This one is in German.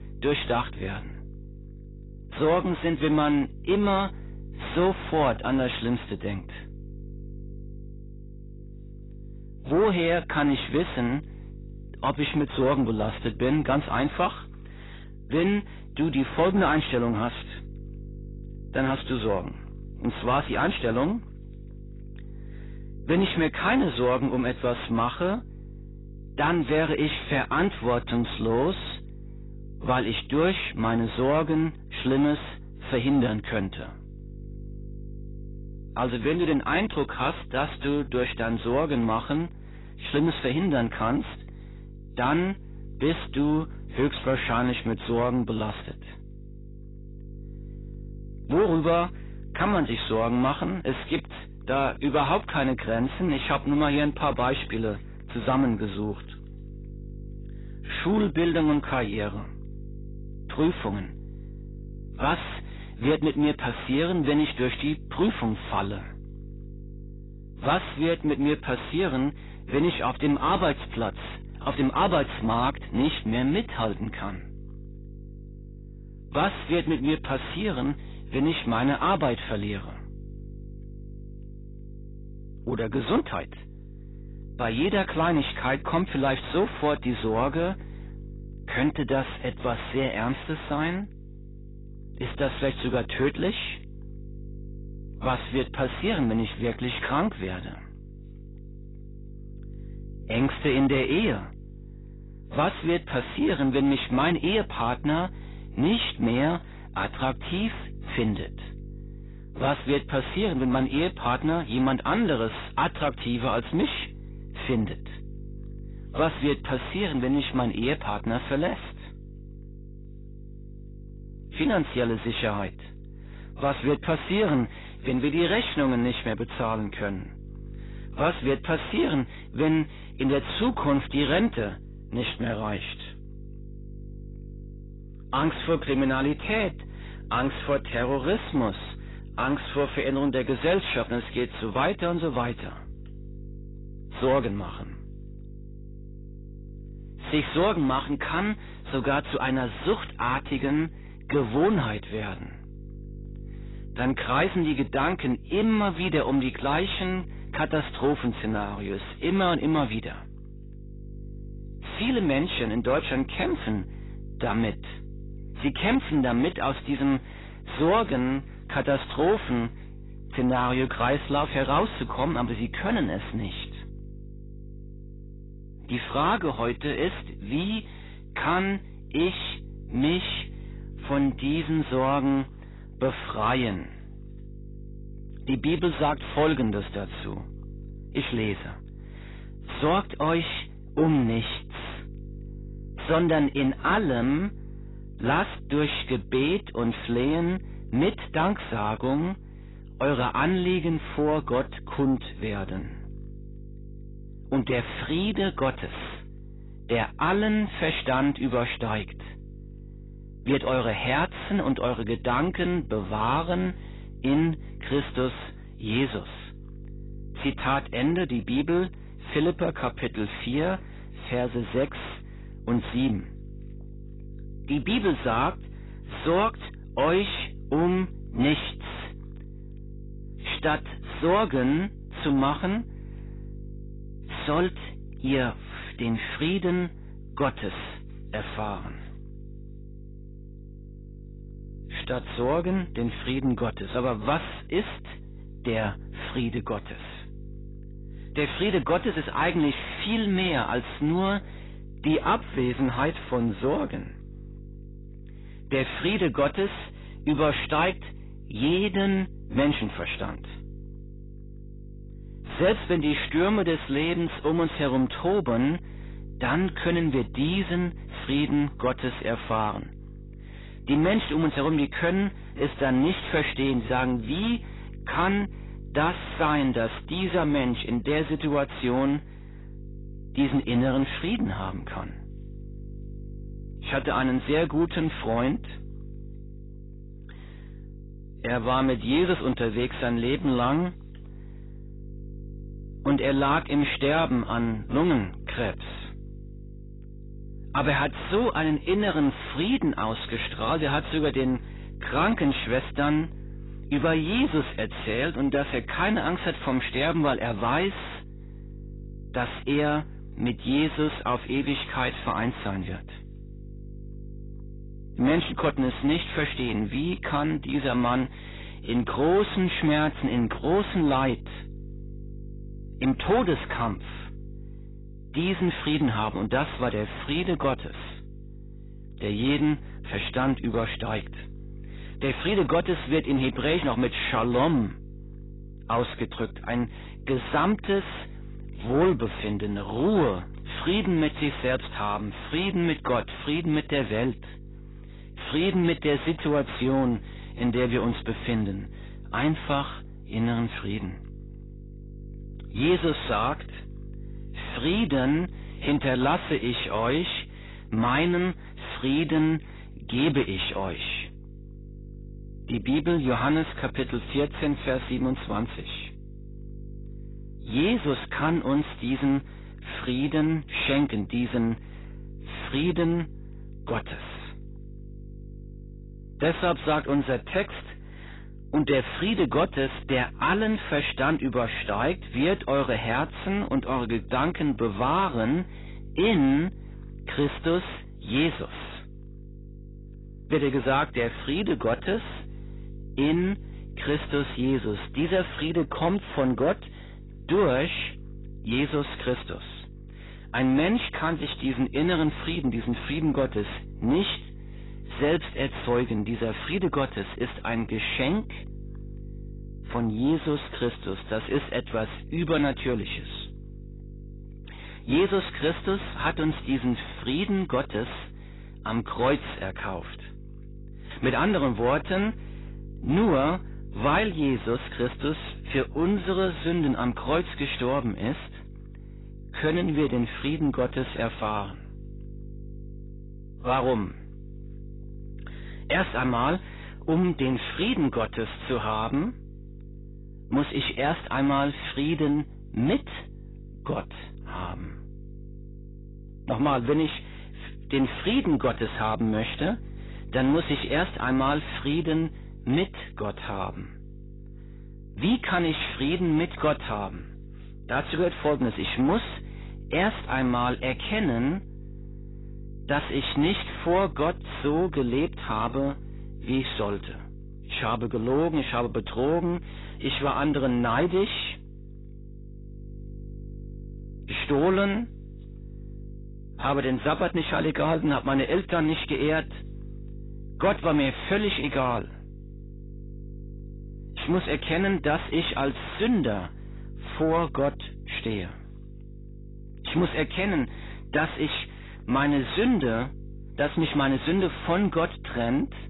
durchdacht werden. Sorgen sind, wenn man immer sofort an das Schlimmste denkt. Woher kann ich wissen, ob ich mit Sorgen belastet bin? Ganz einfach, wenn du die folgende Einstellung hast, dann hast du Sorgen. Und zwar ist die Einstellung, wenn ich mir keine Sorgen um etwas mache, dann wäre ich verantwortungslos, weil ich durch meine Sorgen schlimmes verhindern könnte. Also wenn du den Eindruck hast, dass du durch dein Sorgenmachen, Schlimmes verhindern kannst, dann bist du höchstwahrscheinlich mit Sorgen belastet. Worüber kann man sich Sorgen machen? Es gibt da überhaupt keine Grenzen. Ich habe nur mal hier ein paar Beispiele zusammengesucht. Schulbildung und Karriere. Prüfungen. Was wird mit mir passieren, wenn ich durch die Prüfung falle? Was wird mit mir passieren, wenn ich auf dem Arbeitsplatz, auf dem Arbeitsmarkt nicht mehr mithalten kann. Was wird mit mir passieren, wenn ich meine Arbeit verliere? Oder Gesundheit? Bei jeder Kleinigkeit kommt vielleicht sofort die Sorge, könnte das etwas sehr Ernstes sein? Ist das vielleicht sogar tödlich? Was wird passieren, wenn ich wirklich krank werde? Ängste in der Ehe. Was wird passieren, wenn mich mein Ehepartner nicht mehr attraktiv findet? Was wird passieren, wenn mein Ehepartner jemand anderes attraktiver als mich findet? Was wird passieren, wenn ich mein Ehepartner verlässt? Finanzielle Sicherheit. Was wird passieren, wenn wir die Rechnungen nicht mehr bezahlen können? Was wird passieren, wenn in der Zukunft die Rente nicht mehr reicht? Angst vor Kriminalität, Angst vor Terrorismus, Angst vor Veränderung der Gesellschaft, es geht so weiter und so weiter. Sorgen machen. Sich Sorgen machen kann sogar zu einer suchtartigen Gewohnheit werden. Dann kreisen die Gedanken immer wieder um die gleichen, Katastrophenszenarios immer und immer wieder. Viele Menschen in Deutschland kämpfen damit. Sie kämpfen damit, aus diesem Sorgenkatastrophenszenario-Kreislauf herauszukommen, aber sie können es nicht. Die Frage heute ist, wie kann ich mich von diesen Sorgen befreien? Die Bibel sagt Folgendes dazu. Ich lese. Sorgt euch um nichts, sondern in allem lasst durch Gebet und Flehen mit Danksagung eure Anliegen vor Gott kund werden. Und der Friede Gottes, der allen Verstand übersteigt, wird eure Herzen und eure Gedanken bewahren in Christus Jesus. Zitat Ende, die Bibel, Philippa Kapitel 4, Verse 6 und 7. Die Bibel sagt: sorgt euch um nichts. Statt Sorgen zu machen, sollt ihr den Frieden Gottes erfahren. Statt Sorgen, den Frieden Gottes. Aber was ist der Friede Gottes? Der Friede Gottes ist eigentlich viel mehr als nur die Abwesenheit von Sorgen. Der Friede Gottes übersteigt jeden Menschenverstand. Selbst wenn die Stürme des Lebens um uns herum toben, dann können wir diesen Frieden Gottes erfahren. Die Menschen um uns herum, die können es dann nicht verstehen. Sie sagen: Wie kann das sein, dass dieser Mensch in der Situation diesen inneren Frieden haben kann. Ich hatte einen sehr guten Freund, er war mit Jesus unterwegs sein Leben lang, und er lag im Sterben an Lungenkrebs. Aber er hat so einen inneren Frieden ausgestrahlt, er hat sogar den Krankenschwestern über Jesus erzählt und dass er keine Angst hat vom Sterben, weil er weiß, dass er mit Jesus auf Ewigkeit vereint sein wird. Die Menschen konnten es nicht verstehen, wie kann dieser Mann in großen Schmerzen, in großen Leid, im Todeskampf diesen Frieden haben, und das war der Friede Gottes, der jeden Verstand übersteigt. Der Friede Gottes wird im Hebräisch noch mit Shalom ausgedrückt. Ein gesamtes Wohlbefinden, Ruhe, Frieden mit sich selbst haben, Frieden mit Gott, Frieden mit der Welt, Frieden mit der Situation, in der wir uns befinden, einfach inneren Frieden. Jesus sagt Frieden hinterlasse ich euch, meinen Frieden gebe ich euch. Die Bibel Johannes Kapitel 14, Vers 27. Jesus kann uns diesen Frieden schenken, diesen Frieden Gottes. Deshalb sagt unser Text, und der Friede Gottes, der allen Verstand übersteigt, wird eure Herzen und eure Gedanken bewahren in Christus Jesus. Wird er gesagt, der Friede Gottes, in Christus Jesus. Dieser Friede kommt von Gott durch Jesus Christus. Ein Mensch kann sich diesen inneren Frieden, diesen Frieden Gottes nicht selbst erzeugen. Dieser Friede Gottes ist ein Geschenk von Jesus Christus. Das ist etwas Übernatürliches. Jesus Christus hat uns diesen Frieden Gottes am Kreuz erkauft. Mit anderen Worten, nur weil Jesus Christus für unsere Sünden am Kreuz gestorben ist, können wir den Frieden Gottes erfahren. Warum? Erst einmal, um den Frieden Gottes zu haben, muss ich erst einmal Frieden mit Gott haben. Nochmal, wenn ich den Frieden Gottes haben möchte, dann muss ich erst einmal Frieden Mit Gott haben. Wie kann ich Frieden mit Gott haben? Dazu gehört folgendes. Ich muss erst einmal erkennen, dass ich nicht vor Gott so gelebt habe, wie ich sollte. Ich habe gelogen, ich habe betrogen, ich war anderen neidisch, gestohlen, habe den Sabbat nicht heilig gehalten, habe meine Eltern nicht geehrt. Gott war mir völlig egal. Ich muss erkennen, dass ich als Sünder vor Gott stehe. Ich muss erkennen, dass ich meine Sünde, dass mich meine Sünde von Gott trennt